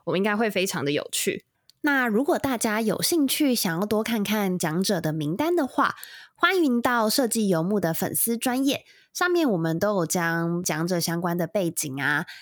我们应该会非常的有趣。那如果大家有兴趣，想要多看看讲者的名单的话，欢迎到设计游牧的粉丝专业上面，我们都有将讲,讲者相关的背景啊